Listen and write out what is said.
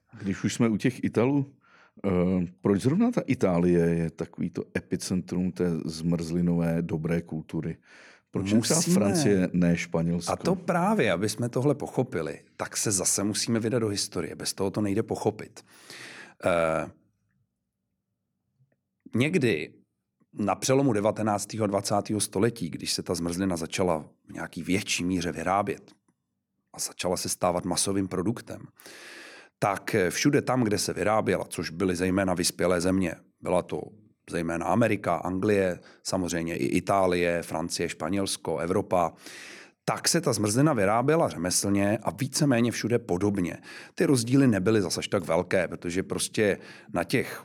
Když už jsme u těch Italů, e, proč zrovna ta Itálie je takový to epicentrum té zmrzlinové dobré kultury? Proč musíme. Je Francie, ne Španělsko? A to právě, aby jsme tohle pochopili, tak se zase musíme vydat do historie. Bez toho to nejde pochopit. E, někdy na přelomu 19. a 20. století, když se ta zmrzlina začala v nějaký větší míře vyrábět, a začala se stávat masovým produktem, tak všude tam, kde se vyráběla, což byly zejména vyspělé země, byla to zejména Amerika, Anglie, samozřejmě i Itálie, Francie, Španělsko, Evropa, tak se ta zmrzlina vyráběla řemeslně a víceméně všude podobně. Ty rozdíly nebyly zase až tak velké, protože prostě na těch